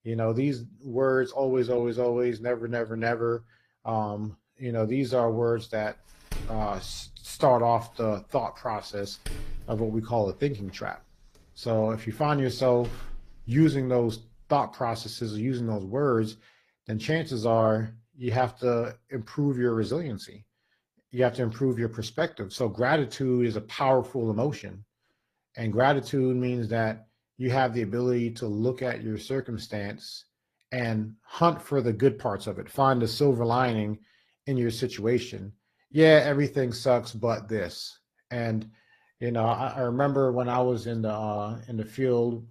you know these words always always always never never never um, you know these are words that uh, start off the thought process of what we call a thinking trap so if you find yourself using those thought processes or using those words then chances are you have to improve your resiliency you have to improve your perspective so gratitude is a powerful emotion and gratitude means that you have the ability to look at your circumstance and hunt for the good parts of it, find the silver lining in your situation. Yeah, everything sucks, but this. And you know, I, I remember when I was in the uh, in the field,